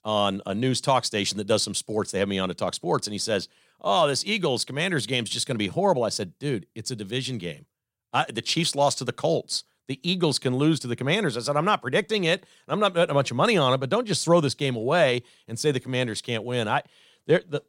on a news talk station that does some sports. They had me on to talk sports, and he says, "Oh, this Eagles Commanders game is just going to be horrible." I said, "Dude, it's a division game. I, the Chiefs lost to the Colts." the eagles can lose to the commanders i said i'm not predicting it i'm not putting a bunch of money on it but don't just throw this game away and say the commanders can't win i the